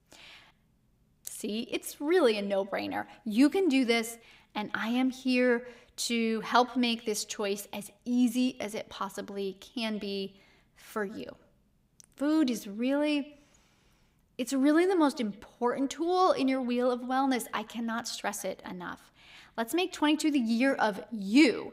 See, it's really a no brainer. You can do this, and I am here to help make this choice as easy as it possibly can be for you. Food is really. It's really the most important tool in your wheel of wellness. I cannot stress it enough. Let's make 22 the year of you,